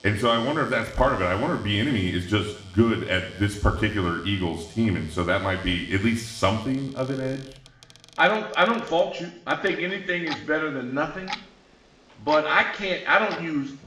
and so I wonder if that's part of it I wonder B enemy is just good at this particular Eagles team and so that might be at least something of an edge I don't I don't fault you. I think anything is better than nothing, but I can't I don't use